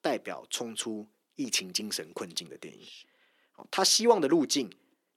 代表冲出疫情精神困境的电影。他希望的路径